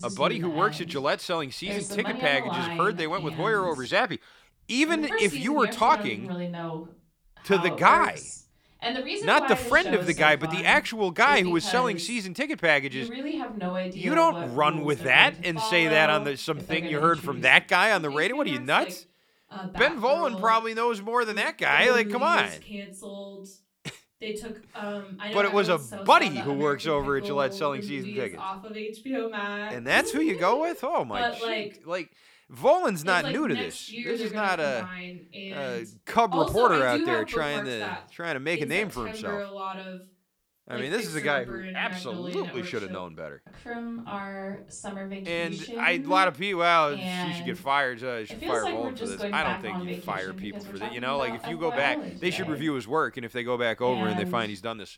A buddy who works at Gillette, selling season ticket packages, heard they went with Hoyer over Zappy. Even if you were talking. To the guy, not the friend of the guy, but the actual guy who was selling season ticket packages, you don't run with that and say that on the, something you heard from that guy on the radio. What are you nuts? Ben Volan probably knows more than that guy. Like, come on, but it was a buddy who works over at Gillette selling season tickets and that's who you go with. Oh my shit. Like Volan's not new to this. This is not a a uh, cub reporter out there trying to trying to make a name for himself. I mean, this is a guy who absolutely should have known better. And I a lot of people well, she should get fired. You uh, should fire Volen for this. I don't think you'd fire people for that. You know, like if you go back, they should review his work and if they go back over and they find he's done this